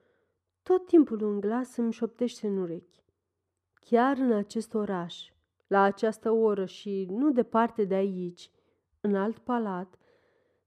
tot timpul un glas îmi șoptește în urechi. Chiar în acest oraș, la această oră și nu departe de aici, în alt palat,